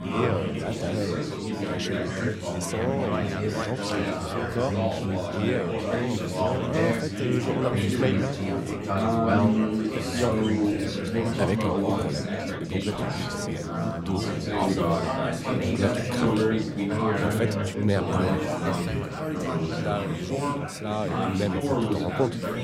Et euh, là, tu as un euh, chef de pub qui descend et de l'agence parce qu'elle a bossé encore. Et qui vient en disant, oh, en fait, on a reçu ce mail-là de tel client, avec un gros problème. Et donc là, tu te dis, c'est la goutte d'eau qui fait déborder le vase. Et donc là, tu craques. Et en fait, tu te mets à pleurer. Donc là, les gens voyant cela, et puis même, en fait, tu t'en rends compte.